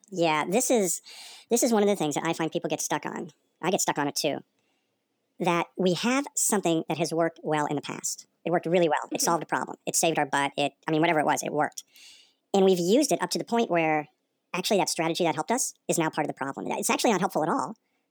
yeah this is this is one of the things that i find people get stuck on i get stuck on it too that we have something that has worked well in the past it worked really well mm-hmm. it solved a problem it saved our butt it i mean whatever it was it worked and we've used it up to the point where actually that strategy that helped us is now part of the problem. It's actually not helpful at all,